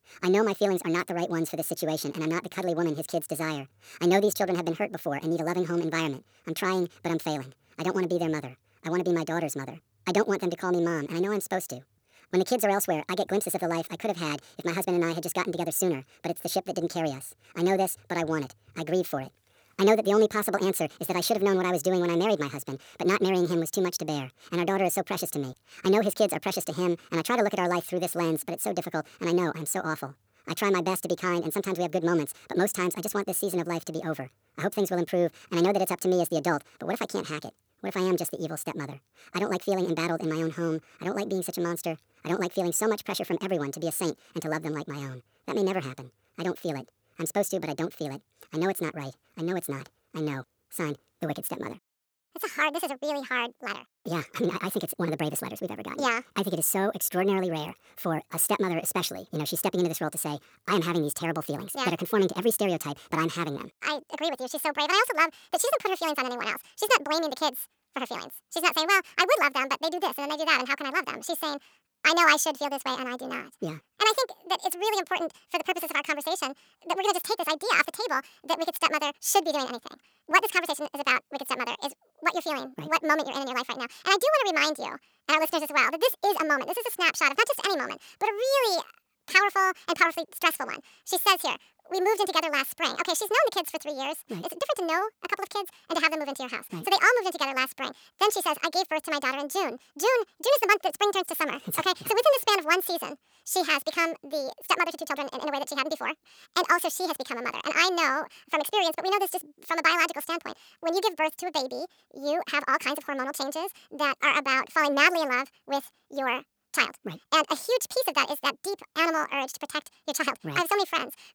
I know my feelings are not the right ones for this situation, and I'm not the cuddly woman his kids desire. I know these children have been hurt before and need a loving home environment. I'm trying, but I'm failing. I don't want to be their mother. I want to be my daughter's mother. I don't want them to call me mom, and I know I'm supposed to. When the kids are elsewhere, I get glimpses of the life I could have had if my husband and I had just gotten together sooner, but it's the ship that didn't carry us. I know this, but I want it. I grieve for it. I know that the only possible answer is that I should have known what I was doing when I married my husband, but not marrying him was too much to bear. And our daughter is so precious to me. I know his kids are precious to him, and I try to look at our life through this lens, but it's so difficult, and I know I am so awful. I try my best to be kind, and sometimes we have good moments, but most times I just want this season of life to be over. I hope things will improve, and I know that it's up to me as the adult, but what if I can't hack it? What if I am just the evil stepmother? I don't like feeling embattled in my own home. I don't like being such a monster. I don't like feeling so much pressure from everyone to be a saint and to love them like my own. That may never happen. I don't feel it. I'm supposed to, but I don't feel it. I know it's not right. I know it's not. I know. Signed, The Wicked Stepmother. It's a hard, this is a really hard letter. Yeah. I mean, I, I think it's one of the bravest letters we've ever gotten. Yeah. I think it is so extraordinarily rare for a stepmother, especially, you know, she's stepping into this role to say, I am having these terrible feelings yeah. that are conforming to every stereotype, but I'm having them. I agree with you. She's so brave. And I also love that she doesn't put her feelings on anyone else, she's not blaming the kids. For her feelings, she's not saying, "Well, I would love them, but they do this and then they do that, and how can I love them?" She's saying, "I know I should feel this way, and I do not." Yeah. And I think that it's really important for the purposes of our conversation that we're going to just take this idea off the table that wicked stepmother should be doing anything. What this conversation is about, wicked stepmother, is what you're feeling, right. what moment you're in in your life right now. And I do want to remind you. And our listeners as well, that this is a moment. This is a snapshot of not just any moment, but a really powerful and powerfully stressful one. She says here, We moved in together last spring. Okay, she's known the kids for three years. Right. It's different to know a couple of kids and to have them move into your house. Right. So they all moved in together last spring. Then she says, I gave birth to my daughter in June. June. June is the month that spring turns to summer. It's, okay. Yeah. So, within the span of one season, she has become the stepmother to two children in, in a way that she hadn't before. And also, she has become a mother. And I know from experience, but we know this just from a biological standpoint. When you give birth to a baby, you have all kinds of hormonal changes that are about falling madly in love with your child. Right and a huge piece of that is that deep animal urge to protect your child right. i have so many friends